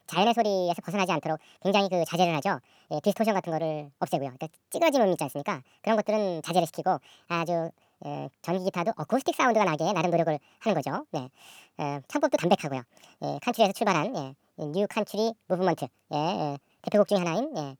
자연의 소리에서 벗어나지 않도록 굉장히 그 자제를 하죠. 예, 디스토션 같은 거를 없애고요. 그니까찌그러짐 음이 있지 않습니까? 그런 것들은 자제를 시키고 아주 에, 전기 기타도 어쿠스틱 사운드가 나게 나름 노력을 하는 거죠. 네, 에, 창법도 담백하고요. 칸츄리에서 예, 출발한 뉴 칸츄리 무브먼트의 대표곡 중에 하나인 예,